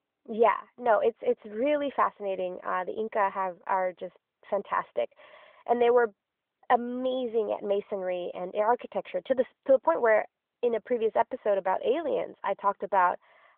Yeah, no, it's it's really fascinating. Uh, the Inca have are just fantastic, and they were amazing at masonry and architecture to this to the point where, in a previous episode about aliens, I talked about